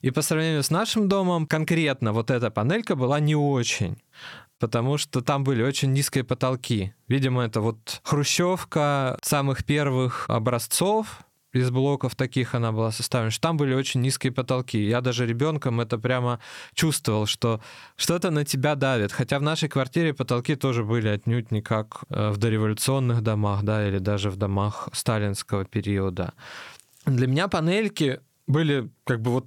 И по сравнению с нашим домом, конкретно вот эта панелька была не очень, потому что там были очень низкие потолки. Видимо, это вот хрущевка самых первых образцов, из блоков таких она была составлена, что там были очень низкие потолки. Я даже ребенком это прямо чувствовал, что что-то на тебя давит. Хотя в нашей квартире потолки тоже были отнюдь не как в дореволюционных домах да, или даже в домах сталинского периода. Для меня панельки были как бы вот